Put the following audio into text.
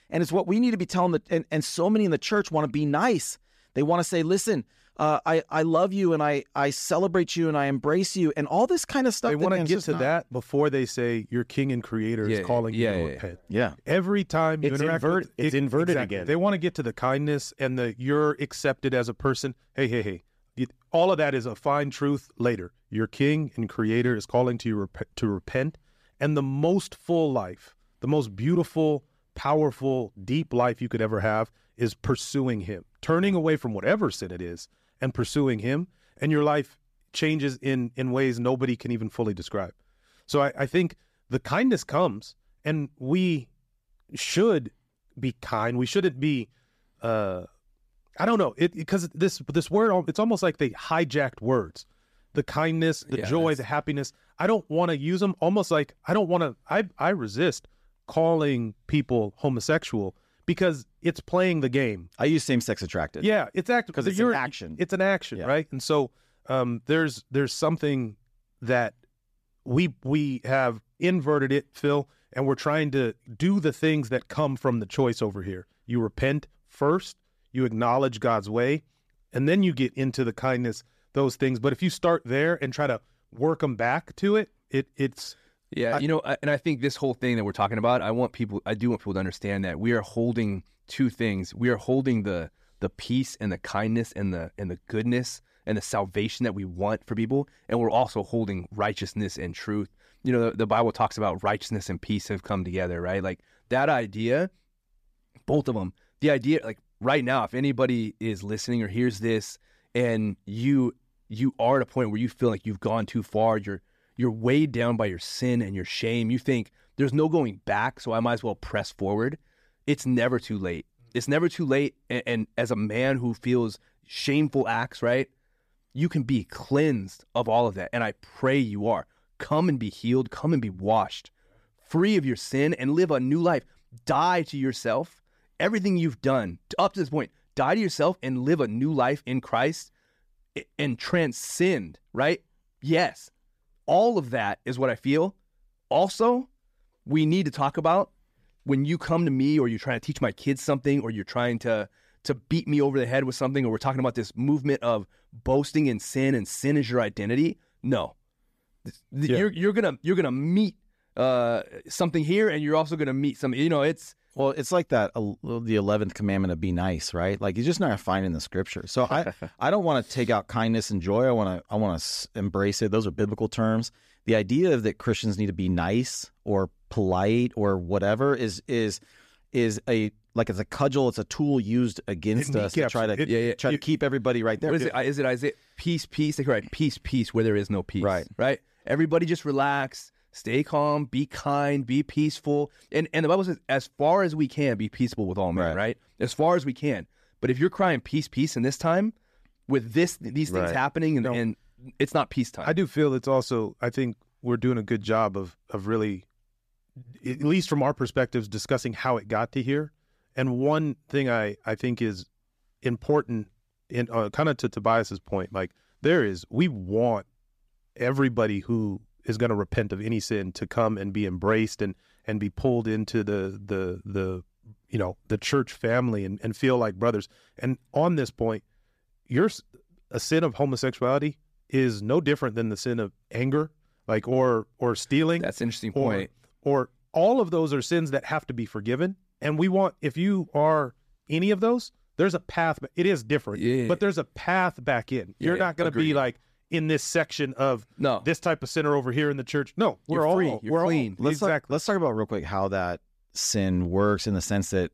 and it's what we need to be telling the and. and so many in the church want to be nice. They want to say, "Listen, uh, I I love you, and I I celebrate you, and I embrace you, and all this kind of stuff." They want to get to that before they say your King and Creator yeah, is calling yeah, you yeah, to yeah, repent. Yeah, every time it's you inverted, interact, it's it, inverted exactly. again. They want to get to the kindness and the you're accepted as a person. Hey, hey, hey! All of that is a fine truth later. Your King and Creator is calling to you rep- to repent. And the most full life, the most beautiful, powerful, deep life you could ever have is pursuing Him, turning away from whatever sin it is, and pursuing Him, and your life changes in in ways nobody can even fully describe. So I, I think the kindness comes, and we should be kind. We shouldn't be, uh, I don't know, because it, it, this this word, it's almost like they hijacked words. The kindness, the yeah, joy, it's... the happiness. I don't want to use them almost like I don't want to. I, I resist calling people homosexual because it's playing the game. I use same sex attractive. Yeah, it's active because it's an action. It's an action, yeah. right? And so um, there's there's something that we, we have inverted it, Phil, and we're trying to do the things that come from the choice over here. You repent first, you acknowledge God's way, and then you get into the kindness those things but if you start there and try to work them back to it it it's yeah I, you know I, and i think this whole thing that we're talking about i want people i do want people to understand that we are holding two things we are holding the the peace and the kindness and the and the goodness and the salvation that we want for people and we're also holding righteousness and truth you know the, the bible talks about righteousness and peace have come together right like that idea both of them the idea like right now if anybody is listening or hears this and you you are at a point where you feel like you've gone too far. You're you're weighed down by your sin and your shame. You think there's no going back, so I might as well press forward. It's never too late. It's never too late. And, and as a man who feels shameful acts, right, you can be cleansed of all of that. And I pray you are. Come and be healed. Come and be washed, free of your sin and live a new life. Die to yourself. Everything you've done up to this point. Die to yourself and live a new life in Christ, and transcend. Right? Yes, all of that is what I feel. Also, we need to talk about when you come to me, or you're trying to teach my kids something, or you're trying to to beat me over the head with something, or we're talking about this movement of boasting in sin, and sin is your identity. No, yeah. you're you're gonna you're gonna meet uh, something here, and you're also gonna meet something, You know, it's. Well, it's like that—the eleventh commandment of be nice, right? Like you just not find in the scripture. So I, I don't want to take out kindness and joy. I want to, I want to embrace it. Those are biblical terms. The idea that Christians need to be nice or polite or whatever is, is, is a like it's a cudgel. It's a tool used against it us becaps, to try to, it, yeah, yeah, try it, to it, keep everybody right there. What is, it? Is, it, is it? Is it peace? Peace? Like, right? Peace? Peace? Where there is no peace, right? Right? Everybody just relax. Stay calm. Be kind. Be peaceful. And and the Bible says, as far as we can, be peaceful with all men. Right. right? As far as we can. But if you're crying peace, peace, and this time, with this these things right. happening, and, you know, and it's not peace time. I do feel it's also. I think we're doing a good job of of really, at least from our perspectives, discussing how it got to here. And one thing I, I think is important, uh, kind of to Tobias's point, like there is we want everybody who is going to repent of any sin to come and be embraced and and be pulled into the the the you know the church family and and feel like brothers. And on this point your sin of homosexuality is no different than the sin of anger like or or stealing. That's an interesting point. Or, or all of those are sins that have to be forgiven and we want if you are any of those there's a path but it is different. Yeah, yeah, yeah. But there's a path back in. Yeah, you're not going to be like in this section of no. this type of sinner over here in the church. No, we're you're free. All, you're we're clean. Let's, exactly. talk, let's talk about real quick how that sin works in the sense that